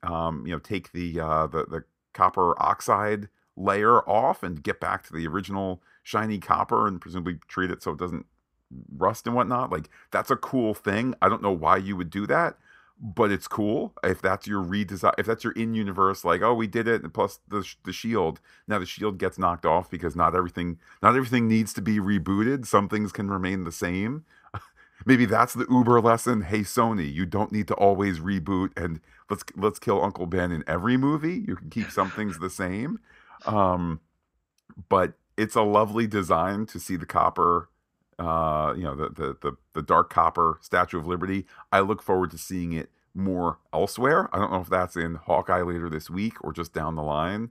um, you know take the, uh, the the copper oxide layer off and get back to the original shiny copper and presumably treat it so it doesn't rust and whatnot. Like that's a cool thing. I don't know why you would do that, but it's cool if that's your redesign. If that's your in-universe, like oh we did it. And plus the, the shield. Now the shield gets knocked off because not everything not everything needs to be rebooted. Some things can remain the same. Maybe that's the Uber lesson. Hey, Sony, you don't need to always reboot and let's let's kill Uncle Ben in every movie. You can keep some things the same, um, but it's a lovely design to see the copper, uh, you know, the, the the the dark copper Statue of Liberty. I look forward to seeing it more elsewhere. I don't know if that's in Hawkeye later this week or just down the line.